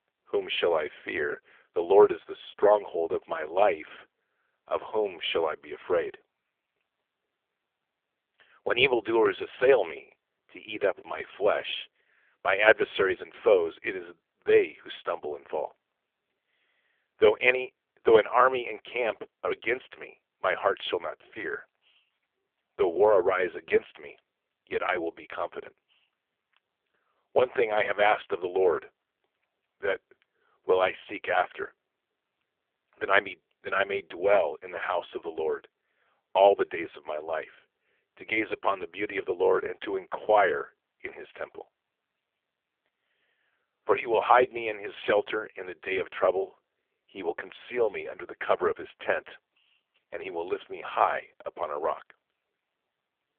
Whom shall I fear? The Lord is the stronghold of my life. Of whom shall I be afraid? When evildoers assail me to eat up my flesh, my adversaries and foes, it is they who stumble and fall. Though, any, though an army encamp against me, my heart shall not fear. Though war arise against me, yet I will be confident. One thing I have asked of the Lord that will I seek after, that I may, that I may dwell in the house of the Lord all the days of my life, to gaze upon the beauty of the Lord and to inquire in his temple. For he will hide me in his shelter in the day of trouble. He will conceal me under the cover of his tent, and he will lift me high upon a rock.